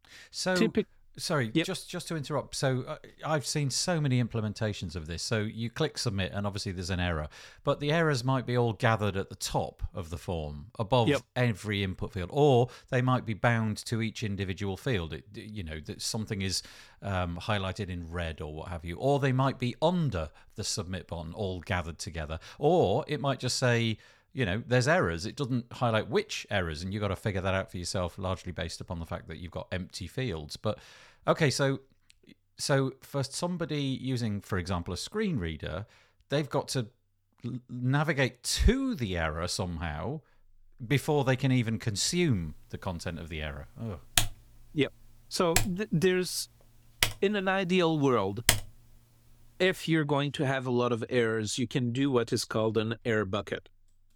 so Typically- sorry yep. just just to interrupt so uh, i've seen so many implementations of this so you click submit and obviously there's an error but the errors might be all gathered at the top of the form above yep. every input field or they might be bound to each individual field it, you know that something is um, highlighted in red or what have you or they might be under the submit button all gathered together or it might just say you know, there's errors. It doesn't highlight which errors, and you've got to figure that out for yourself, largely based upon the fact that you've got empty fields. But okay, so so for somebody using, for example, a screen reader, they've got to l- navigate to the error somehow before they can even consume the content of the error. Ugh. Yep. So th- there's, in an ideal world, if you're going to have a lot of errors, you can do what is called an error bucket.